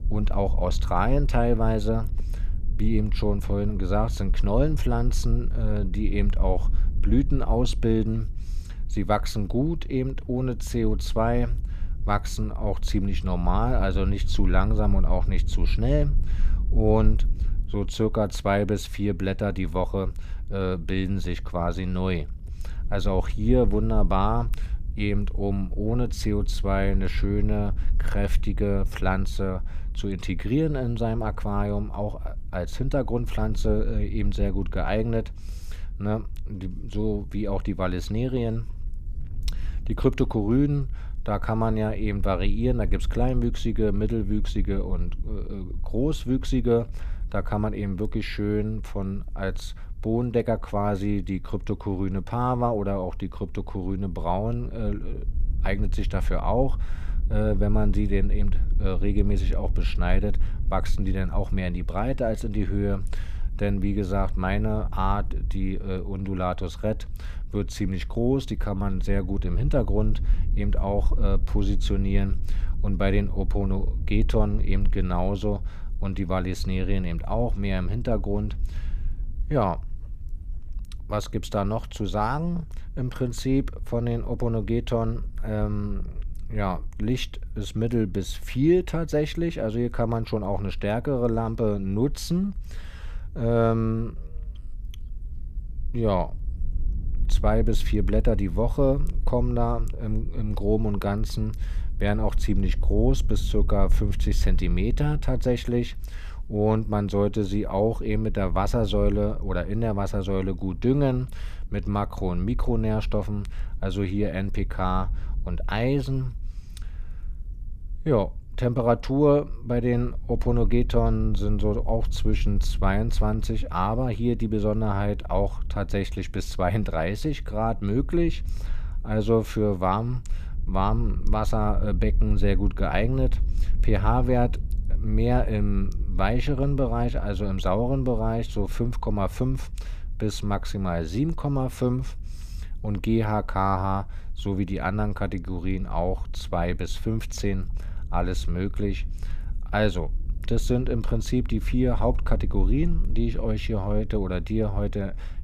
und auch Australien teilweise, wie eben schon vorhin gesagt, sind Knollenpflanzen, äh, die eben auch Blüten ausbilden, sie wachsen gut eben ohne CO2 Wachsen auch ziemlich normal, also nicht zu langsam und auch nicht zu schnell. Und so circa zwei bis vier Blätter die Woche äh, bilden sich quasi neu. Also auch hier wunderbar, eben um ohne CO2 eine schöne, kräftige Pflanze zu integrieren in seinem Aquarium. Auch als Hintergrundpflanze äh, eben sehr gut geeignet. Ne? Die, so wie auch die Wallisnerien. Die Kryptokoriden. Da kann man ja eben variieren. Da gibt es Kleinwüchsige, Mittelwüchsige und äh, Großwüchsige. Da kann man eben wirklich schön von als Bodendecker quasi die Kryptochorüne Pava oder auch die Kryptochorüne Braun äh, eignet sich dafür auch. Äh, wenn man sie denn eben äh, regelmäßig auch beschneidet, wachsen die dann auch mehr in die Breite als in die Höhe. Denn wie gesagt, meine Art, die äh, Undulatus Red. Wird ziemlich groß, die kann man sehr gut im Hintergrund eben auch äh, positionieren. Und bei den Oponogeton eben genauso. Und die Walisnerien eben auch mehr im Hintergrund. Ja, was gibt es da noch zu sagen im Prinzip von den Oponogeton? Ähm, ja, Licht ist mittel bis viel tatsächlich. Also, hier kann man schon auch eine stärkere Lampe nutzen. Ähm, ja zwei bis vier Blätter die Woche kommen da im, im Groben und Ganzen werden auch ziemlich groß bis circa 50 cm tatsächlich und man sollte sie auch eben mit der Wassersäule oder in der Wassersäule gut düngen mit Makro- und Mikronährstoffen also hier NPK und Eisen ja Temperatur bei den Oponogeton sind so auch zwischen 22, aber hier die Besonderheit auch tatsächlich bis 32 Grad möglich, also für Warm- Warmwasserbecken sehr gut geeignet. pH-Wert mehr im weicheren Bereich, also im sauren Bereich, so 5,5 bis maximal 7,5 und GHKH sowie die anderen Kategorien auch 2 bis 15 alles möglich. Also, das sind im Prinzip die vier Hauptkategorien, die ich euch hier heute oder dir heute